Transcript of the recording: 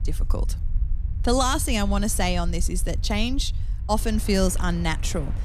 difficult. The last thing I want to say on this is that change often feels unnatural.